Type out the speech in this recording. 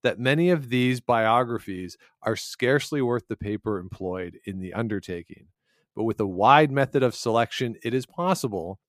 that many of these biographies are scarcely worth the paper employed in the undertaking but with a wide method of selection it is possible